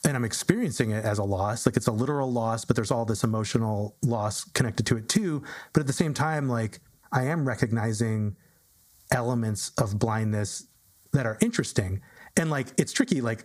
and i'm experiencing it as a loss like it's a literal loss but there's all this emotional loss connected to it too but at the same time like i am recognizing elements of blindness that are interesting and like it's tricky like